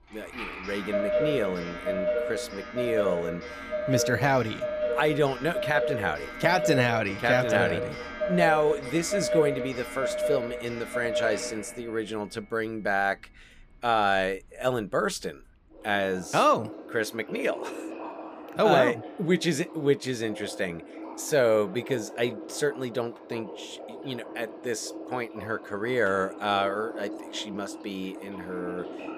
You know, Reagan McNeil and and Chris McNeil and Mister Howdy. I don't know, Captain Howdy, Captain, Captain Howdy, Captain, Captain Howdy. Howdy. Now, this is going to be the first film in the franchise since the original to bring back uh, Ellen Burstyn as oh chris mcneil oh wow. uh, which is which is interesting so because i certainly don't think she, you know at this point in her career uh or i think she must be in her